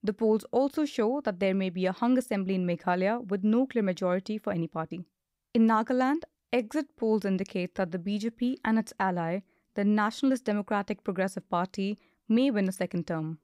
The polls also show that there may be a hung assembly in Meghalaya with no clear majority for any party. In Nagaland, exit polls indicate that the BJP and its ally, the Nationalist Democratic Progressive Party, may win a second term.